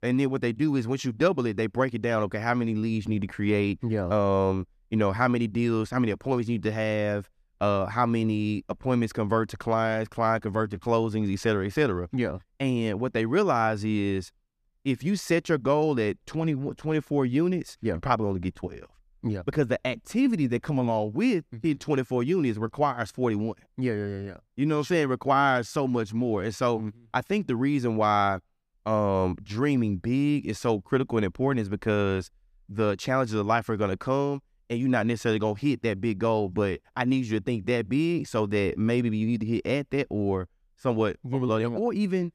and then what they do is once you double it, they break it down. Okay, how many leads you need to create? Yeah. Um. You know, how many deals, how many appointments you need to have? Uh, How many appointments convert to clients, Client convert to closings, et cetera, et cetera. Yeah. And what they realize is if you set your goal at 20, 24 units, yeah. you probably only get 12. Yeah. Because the activity that come along with in mm-hmm. 24 units requires 41. Yeah, yeah, yeah, yeah, You know what I'm saying? It requires so much more. And so mm-hmm. I think the reason why, um, dreaming big is so critical and important is because the challenges of life are going to come and you're not necessarily going to hit that big goal but I need you to think that big so that maybe you need to hit at that or somewhat mm-hmm. or even